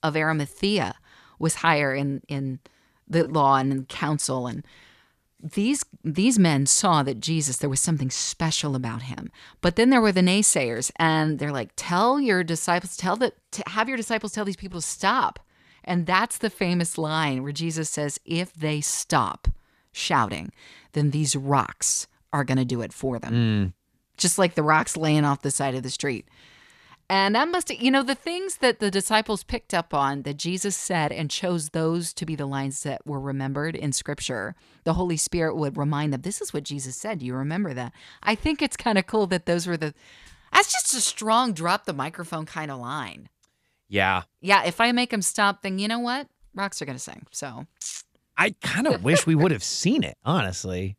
of Arimathea was higher in, in the law and in council. And these, these men saw that Jesus, there was something special about him. But then there were the naysayers and they're like, tell your disciples, tell the, t- have your disciples tell these people to stop. And that's the famous line where Jesus says, "If they stop shouting, then these rocks are going to do it for them." Mm. Just like the rocks laying off the side of the street. And that must, you know, the things that the disciples picked up on that Jesus said and chose those to be the lines that were remembered in Scripture. The Holy Spirit would remind them, "This is what Jesus said." Do You remember that? I think it's kind of cool that those were the. That's just a strong drop the microphone kind of line. Yeah, yeah. If I make him stop, then you know what? Rocks are gonna sing. So, I kind of wish we would have seen it. Honestly,